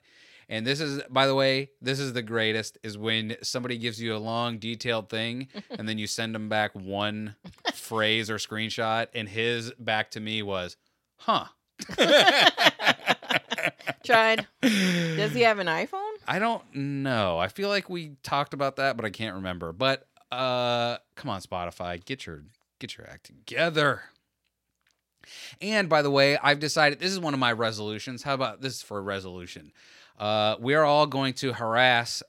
And this is, by the way, this is the greatest: is when somebody gives you a long, detailed thing, and then you send them back one phrase or screenshot. And his back to me was, huh. tried does he have an iphone i don't know i feel like we talked about that but i can't remember but uh come on spotify get your get your act together and by the way i've decided this is one of my resolutions how about this is for a resolution uh, we're all going to harass